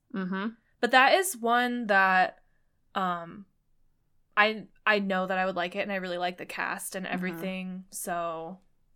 But that is one that um, I I know that I would like it, and I really like the cast and everything. Mm-hmm. So, so